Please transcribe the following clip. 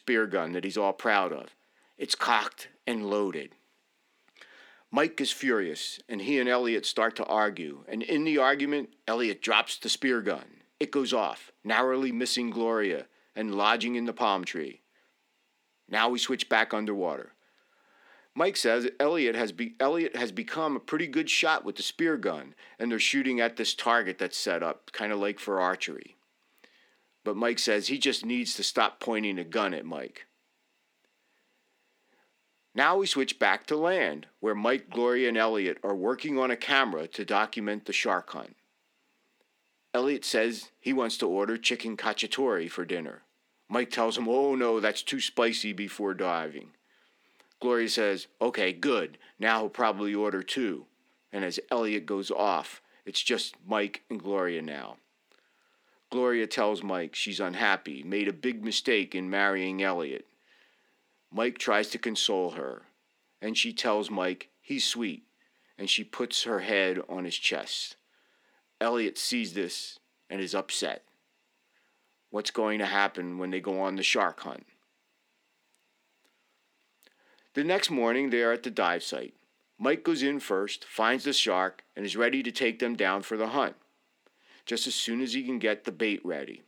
gun that he's all proud of. It's cocked and loaded. Mike is furious and he and Elliot start to argue. And in the argument, Elliot drops the spear gun. It goes off, narrowly missing Gloria and lodging in the palm tree. Now we switch back underwater. Mike says Elliot has, be, Elliot has become a pretty good shot with the spear gun, and they're shooting at this target that's set up, kind of like for archery. But Mike says he just needs to stop pointing a gun at Mike. Now we switch back to land, where Mike, Gloria, and Elliot are working on a camera to document the shark hunt. Elliot says he wants to order chicken cacciatore for dinner. Mike tells him, Oh no, that's too spicy before diving. Gloria says, okay, good. Now he'll probably order two. And as Elliot goes off, it's just Mike and Gloria now. Gloria tells Mike she's unhappy, made a big mistake in marrying Elliot. Mike tries to console her, and she tells Mike he's sweet, and she puts her head on his chest. Elliot sees this and is upset. What's going to happen when they go on the shark hunt? The next morning, they are at the dive site. Mike goes in first, finds the shark, and is ready to take them down for the hunt, just as soon as he can get the bait ready.